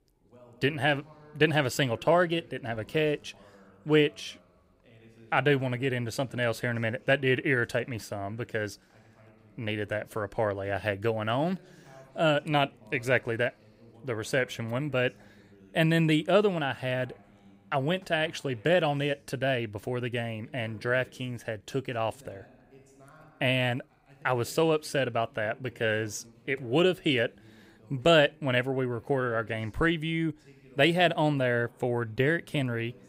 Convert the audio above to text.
didn't have didn't have a single target, didn't have a catch, which I do want to get into something else here in a minute that did irritate me some because needed that for a parlay I had going on. Uh, not exactly that, the reception one. But and then the other one I had, I went to actually bet on it today before the game, and DraftKings had took it off there, and I was so upset about that because it would have hit. But whenever we recorded our game preview, they had on there for Derrick Henry,